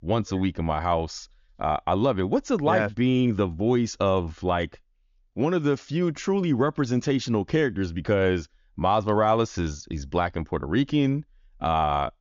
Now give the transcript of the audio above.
once a week in my house. Uh, I love it. What's it like yeah. being the voice of like one of the few truly representational characters? Because Mas Morales is is black and Puerto Rican. Uh,